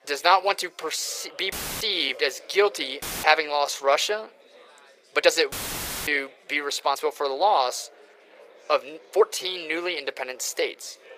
does not want to perce- be perceived as guilty having lost Russia, but does it to be responsible for the loss of 14 newly independent states?